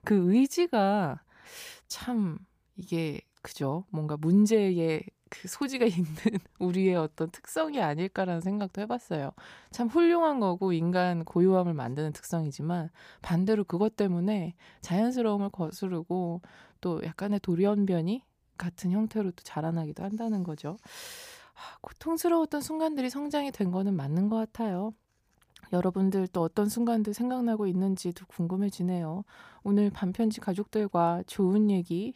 그 의지가 참 이게 그죠 뭔가 문제의 그 소지가 있는 우리의 어떤 특성이 아닐까라는 생각도 해봤어요 참 훌륭한 거고 인간 고요함을 만드는 특성이지만 반대로 그것 때문에 자연스러움을 거스르고 또 약간의 돌연변이 같은 형태로 또 자라나기도 한다는 거죠 고통스러웠던 순간들이 성장이 된 거는 맞는 것 같아요 여러분들 또 어떤 순간도 생각나고 있는지도 궁금해지네요. 오늘 반편지 가족들과 좋은 얘기,